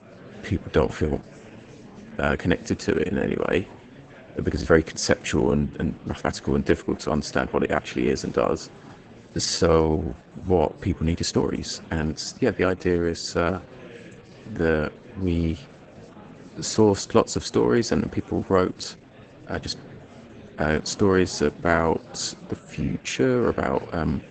people don't feel uh, connected to it in any way because it's very conceptual and, and mathematical and difficult to understand what it actually is and does. So, what people need is stories, and yeah, the idea is uh, that we. Sourced lots of stories, and people wrote uh, just uh, stories about the future, about, um,